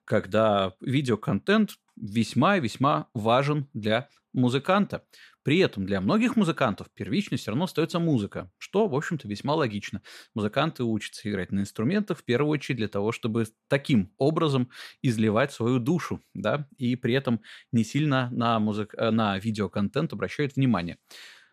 когда видеоконтент весьма и весьма важен для музыканта. При этом для многих музыкантов первичной все равно остается музыка, что, в общем-то, весьма логично. Музыканты учатся играть на инструментах, в первую очередь для того, чтобы таким образом изливать свою душу, да, и при этом не сильно на, музыка на видеоконтент обращают внимание.